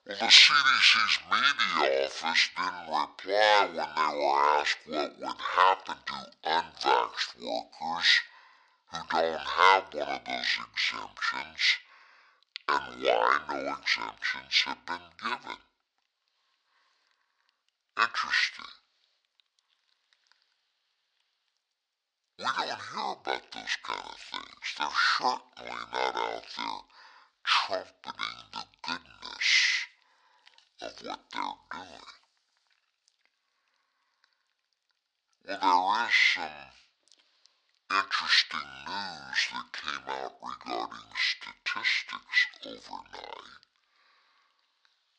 Well, the CDC's media office didn't reply when they were asked what would happen to unvaxxed workers who don't have one of those exemptions and why no exemptions have been given. Interesting. We don't hear about those kind of things. They're certainly not out there trumpeting the goodness of what they're doing. Well, there is some. Interesting news that came out regarding statistics overnight,